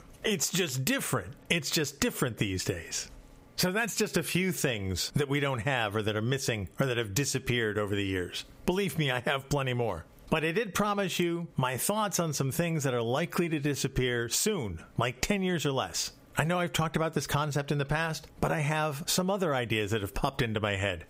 It's just different. It's just different these days. So, that's just a few things that we don't have or that are missing or that have disappeared over the years. Believe me, I have plenty more. But I did promise you my thoughts on some things that are likely to disappear soon, like 10 years or less. I know I've talked about this concept in the past, but I have some other ideas that have popped into my head